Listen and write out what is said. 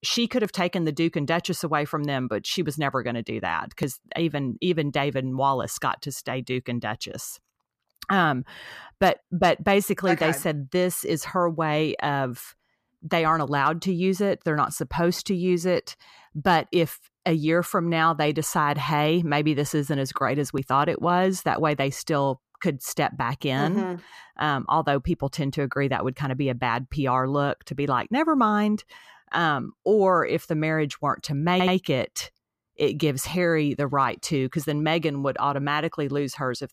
she could have taken the duke and duchess away from them but she was never going to do that because even even david and wallace got to stay duke and duchess um, but but basically okay. they said this is her way of they aren't allowed to use it. They're not supposed to use it. But if a year from now they decide, hey, maybe this isn't as great as we thought it was, that way they still could step back in. Mm-hmm. Um, although people tend to agree that would kind of be a bad PR look to be like, never mind. Um, or if the marriage weren't to make it, it gives Harry the right to, because then Megan would automatically lose hers if